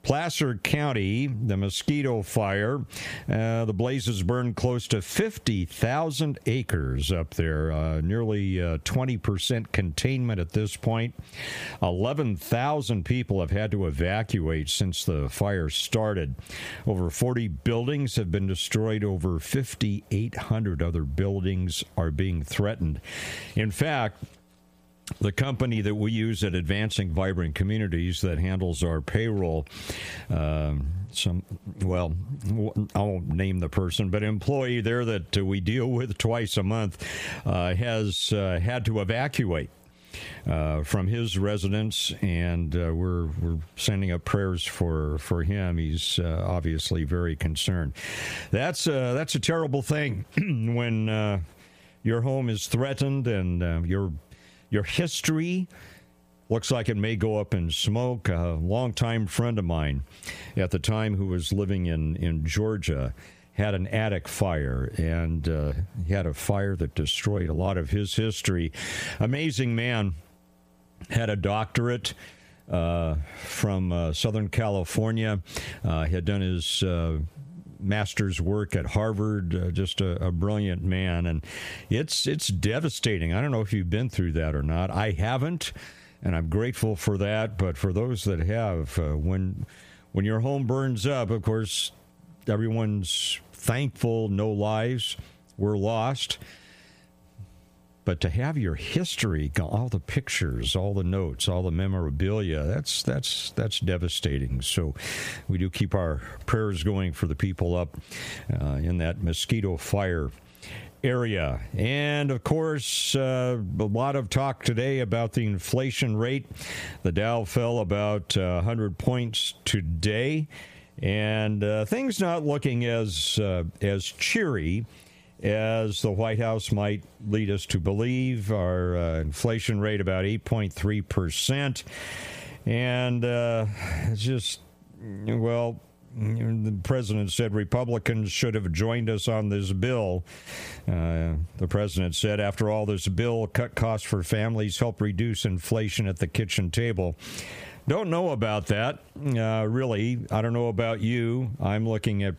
Placer County, the Mosquito Fire, uh, the blazes burned close to 50,000 acres up there, uh, nearly uh, 20% containment at this point. 11,000 people have had to evacuate since the fire started. Over 40 buildings have been destroyed. Over 5,800 other buildings are being threatened. In fact, the company that we use at advancing vibrant communities that handles our payroll, uh, some well, I won't name the person, but employee there that we deal with twice a month uh, has uh, had to evacuate. Uh, from his residence and uh, we're, we're sending up prayers for, for him. He's uh, obviously very concerned. That's, uh, that's a terrible thing when uh, your home is threatened and uh, your, your history looks like it may go up in smoke. A longtime friend of mine at the time who was living in, in Georgia had an attic fire and uh, he had a fire that destroyed a lot of his history. Amazing man. Had a doctorate uh, from uh, Southern California. Uh, he had done his uh, master's work at Harvard. Uh, just a, a brilliant man, and it's it's devastating. I don't know if you've been through that or not. I haven't, and I'm grateful for that. But for those that have, uh, when when your home burns up, of course, everyone's thankful. No lives were lost but to have your history all the pictures all the notes all the memorabilia that's that's that's devastating so we do keep our prayers going for the people up uh, in that mosquito fire area and of course uh, a lot of talk today about the inflation rate the dow fell about uh, 100 points today and uh, things not looking as uh, as cheery as the white house might lead us to believe our uh, inflation rate about 8.3 percent and uh it's just well the president said republicans should have joined us on this bill uh the president said after all this bill cut costs for families help reduce inflation at the kitchen table don't know about that uh, really i don't know about you i'm looking at